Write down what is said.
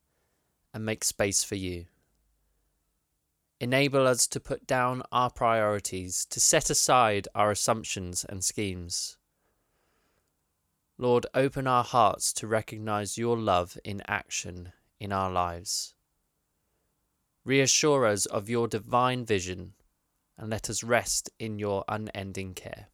and make space for you. Enable us to put down our priorities, to set aside our assumptions and schemes. Lord, open our hearts to recognise your love in action in our lives. Reassure us of your divine vision and let us rest in your unending care.